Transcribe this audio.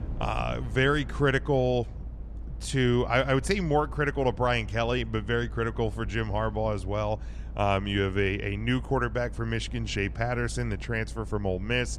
uh very critical to I, I would say more critical to brian kelly but very critical for jim harbaugh as well um, you have a, a new quarterback for Michigan, Shea Patterson, the transfer from Ole Miss.